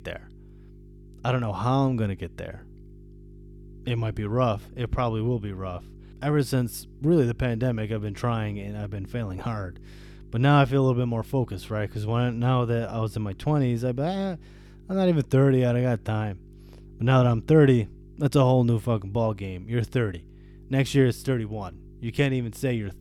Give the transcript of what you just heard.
there. I don't know how I'm going to get there. It might be rough. It probably will be rough. Ever since, really, the pandemic, I've been trying and I've been failing hard. But now I feel a little bit more focused, right? Because when now that I was in my twenties, I eh, I'm not even thirty. Yet. I don't got time. But now that I'm thirty, that's a whole new fucking ball game. You're thirty. Next year is thirty-one. You can't even say you're